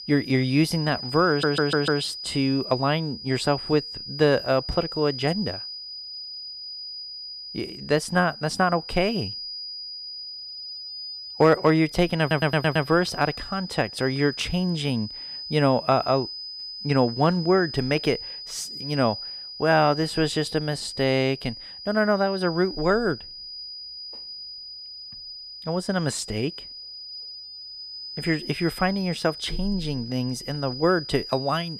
you You're using that verse to align yourself with the uh, political agenda." That's not that's not okay. Or or you're taking a verse out of context, or you're changing, you know, a, a, you know, one word to make it, you know, well, this was just a mistake, and no, no, no, that was a root word. It wasn't a mistake. If you're if you're finding yourself changing things in the word to align